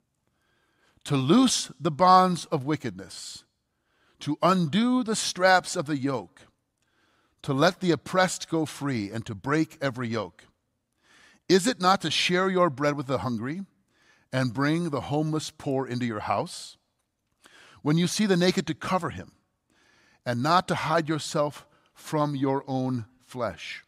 To loose the bonds of wickedness, to undo the straps of the yoke, to let the oppressed go free, and to break every yoke. Is it not to share your bread with the hungry? And bring the homeless poor into your house? When you see the naked, to cover him and not to hide yourself from your own flesh.